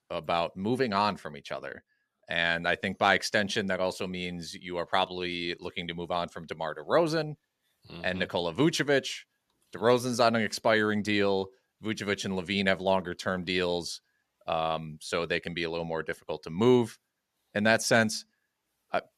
about moving on from each other. And I think by extension, that also means you are probably looking to move on from DeMar DeRozan mm-hmm. and Nikola Vucevic. DeRozan's on an expiring deal. Vucevic and Levine have longer-term deals, um, so they can be a little more difficult to move in that sense. Uh,